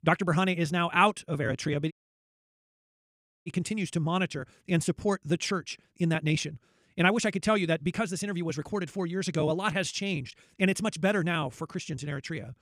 Dr. Berhane is now out of Eritrea, but he continues to monitor and support the church in that nation. And I wish I could tell you that because this interview was recorded 4 years ago, a lot has changed. And it's much better now for Christians in Eritrea.